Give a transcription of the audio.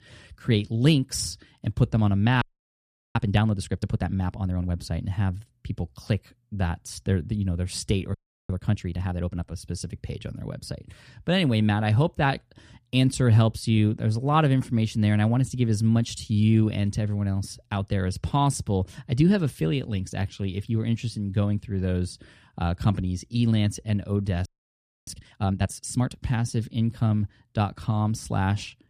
create links and put them on a map and download the script to put that map on their own website and have, people click that's their you know their state or their country to have it open up a specific page on their website but anyway matt i hope that answer helps you there's a lot of information there and i wanted to give as much to you and to everyone else out there as possible i do have affiliate links actually if you are interested in going through those uh, companies elance and odesk um, that's smartpassiveincome.com slash